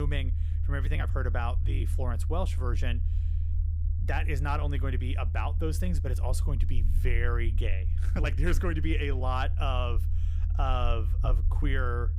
from everything I've heard about the Florence Welsh version that is not only going to be about those things but it's also going to be very gay like there's going to be a lot of of of queer